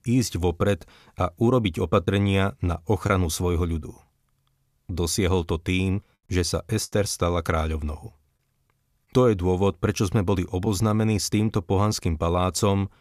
ísť vopred a urobiť opatrenia na ochranu svojho ľudu. Dosiehol to tým, že sa Ester stala kráľovnou. To je dôvod, prečo sme boli oboznamení s týmto pohanským palácom,